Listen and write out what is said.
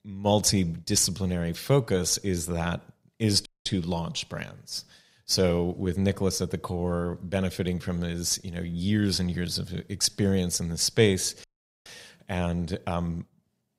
multidisciplinary focus is that is to launch brands. So, with Nicholas at the core, benefiting from his you know years and years of experience in this space and um,